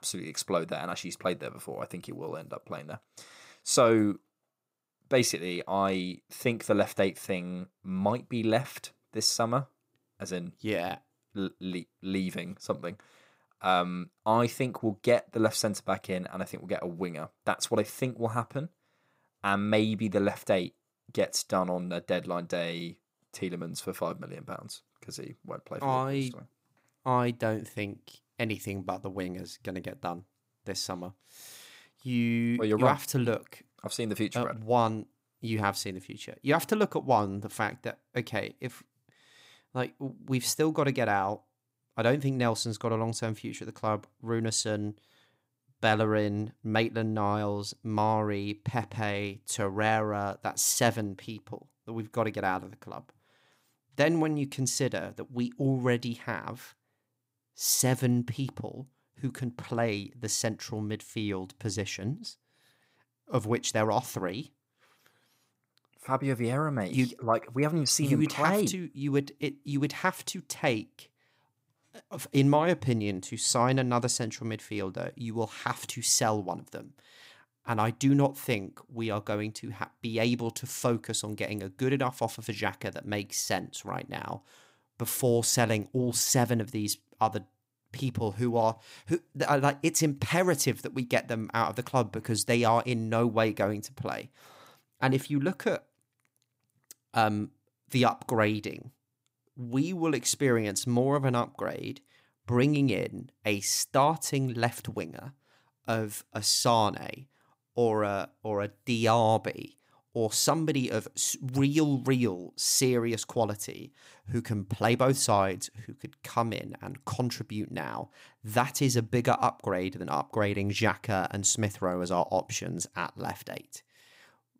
explode there, and actually, he's played there before. I think he will end up playing there. So, basically, I think the left eight thing might be left this summer, as in yeah, le- leaving something. Um, I think we'll get the left centre back in, and I think we'll get a winger. That's what I think will happen, and maybe the left eight gets done on the deadline day. Telemans for five million pounds because he won't play. for I, time. I don't think. Anything but the wing is going to get done this summer. You well, you're you wrong. have to look. I've seen the future. At one, you have seen the future. You have to look at one, the fact that, okay, if, like, we've still got to get out. I don't think Nelson's got a long term future at the club. Runison, Bellerin, Maitland Niles, Mari, Pepe, Torreira, that's seven people that we've got to get out of the club. Then when you consider that we already have. Seven people who can play the central midfield positions, of which there are three. Fabio Vieira, mate. You like we haven't even seen you him would play. Have to, You would it, you would have to take, in my opinion, to sign another central midfielder, you will have to sell one of them. And I do not think we are going to ha- be able to focus on getting a good enough offer for Jacka that makes sense right now. Before selling all seven of these other people who are who are like, it's imperative that we get them out of the club because they are in no way going to play. And if you look at um, the upgrading, we will experience more of an upgrade bringing in a starting left winger of a Sane or a, or a DRB. Or somebody of real, real serious quality who can play both sides, who could come in and contribute now—that is a bigger upgrade than upgrading Xhaka and Smith as our options at left eight.